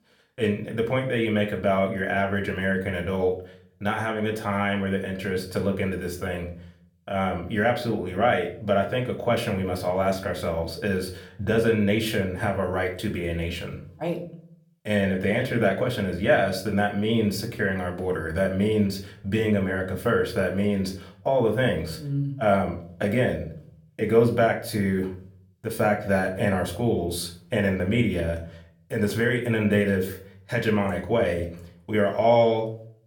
And the point that you make about your average American adult not having the time or the interest to look into this thing, um, you're absolutely right. But I think a question we must all ask ourselves is does a nation have a right to be a nation? Right and if the answer to that question is yes then that means securing our border that means being america first that means all the things mm. um, again it goes back to the fact that in our schools and in the media in this very inundative hegemonic way we are all